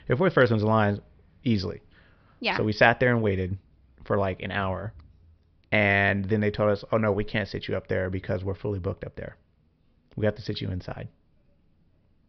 if we're the first ones in line easily yeah so we sat there and waited for like an hour and then they told us oh no we can't sit you up there because we're fully booked up there we have to sit you inside